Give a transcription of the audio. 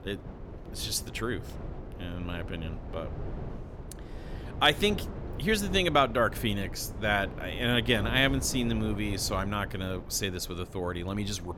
It, it's just the truth, in my opinion. But I think here's the thing about Dark Phoenix that, I, and again, I haven't seen the movie, so I'm not gonna say this with authority. Let me just